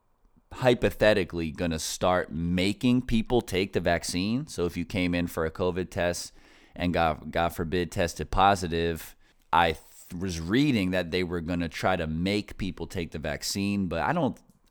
hypothetically gonna start making people take the vaccine. So if you came in for a COVID test. And God, God forbid, tested positive. I th- was reading that they were gonna try to make people take the vaccine, but I don't,